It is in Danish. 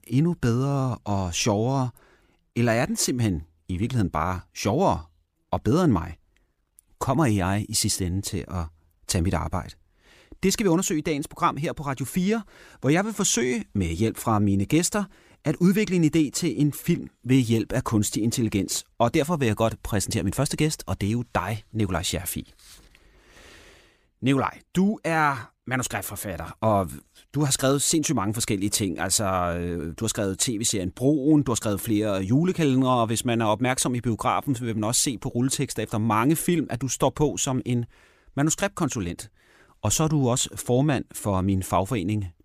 endnu bedre og sjovere? Eller er den simpelthen i virkeligheden bare sjovere og bedre end mig? Kommer AI i sidste ende til at tage mit arbejde? Det skal vi undersøge i dagens program her på Radio 4, hvor jeg vil forsøge med hjælp fra mine gæster, at udvikle en idé til en film ved hjælp af kunstig intelligens. Og derfor vil jeg godt præsentere min første gæst, og det er jo dig, Nikolaj Scherfi. Nikolaj, du er manuskriptforfatter, og du har skrevet sindssygt mange forskellige ting. Altså, du har skrevet tv-serien Broen, du har skrevet flere julekalendere, og hvis man er opmærksom i biografen, så vil man også se på rulletekster efter mange film, at du står på som en manuskriptkonsulent. Og så er du også formand for min fagforening